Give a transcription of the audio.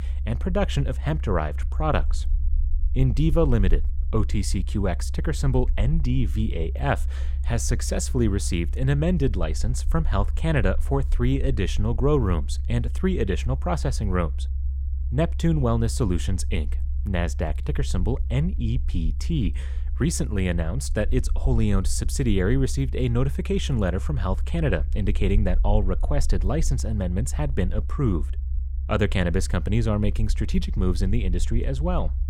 and production of hemp derived products. Indiva Limited, OTCQX ticker symbol NDVAF, has successfully received an amended license from Health Canada for three additional grow rooms and three additional processing rooms. Neptune Wellness Solutions Inc., Nasdaq Ticker Symbol NEPT recently announced that its wholly-owned subsidiary received a notification letter from Health Canada indicating that all requested license amendments had been approved. Other cannabis companies are making strategic moves in the industry as well.